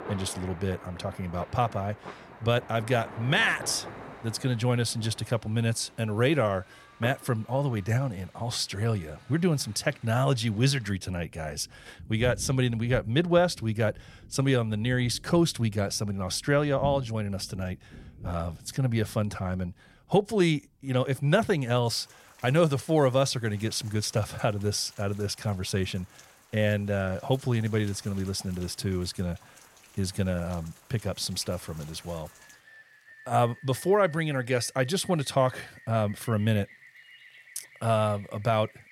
in just a little bit. I'm talking about Popeye, but I've got Matt that's going to join us in just a couple minutes and radar matt from all the way down in australia we're doing some technology wizardry tonight guys we got somebody in we got midwest we got somebody on the near east coast we got somebody in australia all joining us tonight uh, it's going to be a fun time and hopefully you know if nothing else i know the four of us are going to get some good stuff out of this out of this conversation and uh, hopefully anybody that's going to be listening to this too is going to is going to um, pick up some stuff from it as well um, before I bring in our guests, I just want to talk um, for a minute uh, about